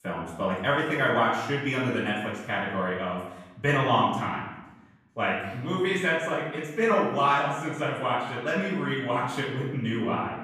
films but like everything i watch should be under the netflix category of been a long time like movies, that's like it's been a while since I've watched it. Let me rewatch it with new